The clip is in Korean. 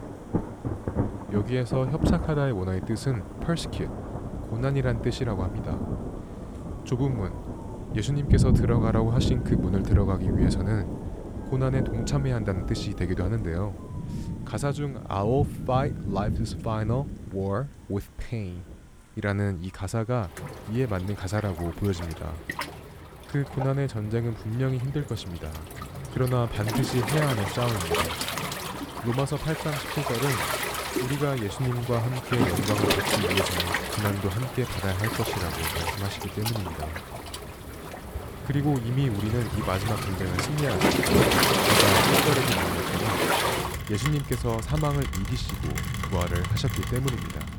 여기에서 협착하다의 원어의 뜻은 persecute, 고난이란 뜻이라고 합니다. 좁은 문, 예수님께서 들어가라고 하신 그 문을 들어가기 위해서는 고난에 동참해야 한다는 뜻이 되기도 하는데요. 가사 중 I'll fight life's final war with pain. 이라는 이 가사가 이에 맞는 가사라고 보여집니다. 그 고난의 전쟁은 분명히 힘들 것입니다. 그러나 반드시 해야 하는 싸움입니다. 로마서 8장 17절은 우리가 예수님과 함께 영광을 받기 위해서는 고난도 함께 받아야 할 것이라고 말씀하시기 때문입니다. 그리고 이미 우리는 이 마지막 전쟁을 승리하였습니다. 우리가 1절에서 나눈 것처럼 예수님께서 사망을 이기시고 부활을 하셨기 때문입니다.